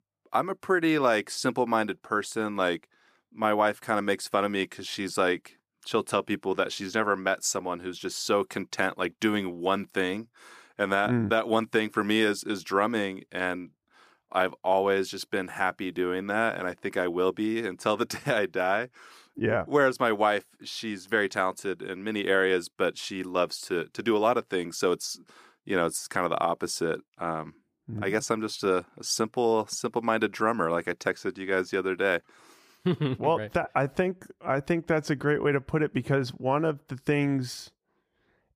i'm a pretty like simple-minded person like my wife kind of makes fun of me because she's like she'll tell people that she's never met someone who's just so content like doing one thing and that mm. that one thing for me is is drumming and I've always just been happy doing that, and I think I will be until the day I die. Yeah. Whereas my wife, she's very talented in many areas, but she loves to to do a lot of things. So it's, you know, it's kind of the opposite. Um, mm-hmm. I guess I'm just a, a simple, simple minded drummer. Like I texted you guys the other day. well, right. tha- I think I think that's a great way to put it because one of the things,